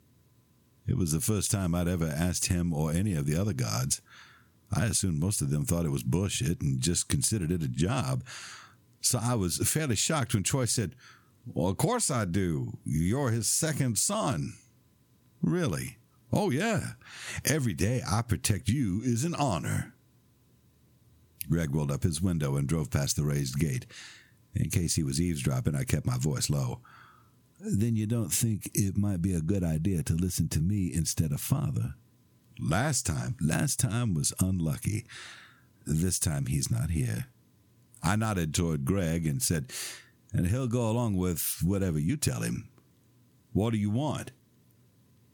It was the first time I'd ever asked him or any of the other gods. I assumed most of them thought it was bullshit and just considered it a job. So I was fairly shocked when Troy said, well, Of course I do. You're his second son. Really? Oh, yeah. Every day I protect you is an honor. Greg rolled up his window and drove past the raised gate. In case he was eavesdropping I kept my voice low. Then you don't think it might be a good idea to listen to me instead of father. Last time last time was unlucky. This time he's not here. I nodded toward Greg and said, And he'll go along with whatever you tell him. What do you want?